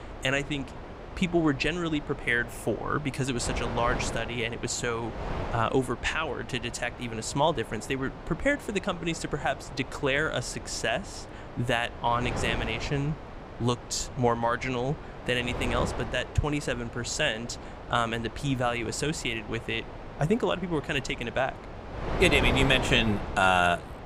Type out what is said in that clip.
And I think People were generally prepared for because it was such a large study and it was so uh, overpowered to detect even a small difference. They were prepared for the companies to perhaps declare a success that on examination looked more marginal than anything else. But that 27% um, and the p value associated with it, I think a lot of people were kind of taken aback. Yeah, Damien, you mentioned. Uh-